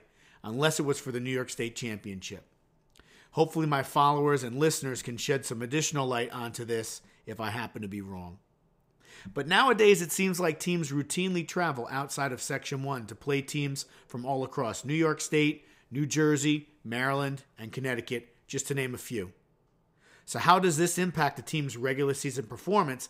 unless it was for the New York State Championship. Hopefully, my followers and listeners can shed some additional light onto this if I happen to be wrong. But nowadays, it seems like teams routinely travel outside of Section 1 to play teams from all across New York State, New Jersey, Maryland, and Connecticut, just to name a few. So how does this impact a team's regular season performance